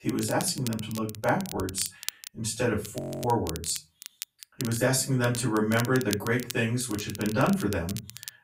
he was asking them to look backwards instead of forwards. He was asking them to remember the great things which had been done for them,